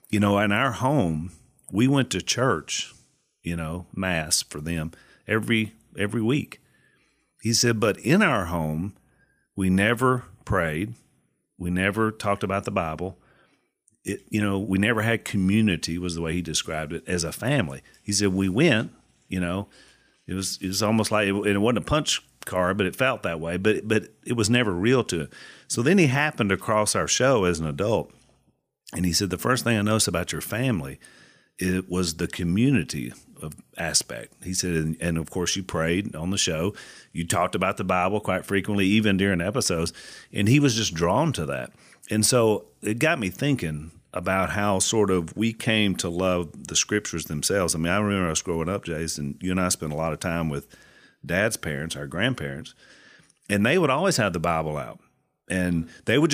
you know, in our home, we went to church, you know, Mass for them every, every week. He said, but in our home, we never prayed. We never talked about the Bible. It, you know, we never had community, was the way he described it as a family. He said, we went, you know, it was, it was almost like it, it wasn't a punch card, but it felt that way, but, but it was never real to it. So then he happened across our show as an adult and he said the first thing i noticed about your family it was the community of aspect he said and, and of course you prayed on the show you talked about the bible quite frequently even during episodes and he was just drawn to that and so it got me thinking about how sort of we came to love the scriptures themselves i mean i remember i was growing up jason you and i spent a lot of time with dad's parents our grandparents and they would always have the bible out and they would